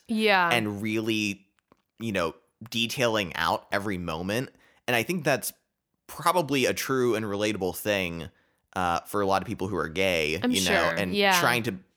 yeah and really you know detailing out every moment and i think that's probably a true and relatable thing uh, for a lot of people who are gay I'm you sure. know and yeah. trying to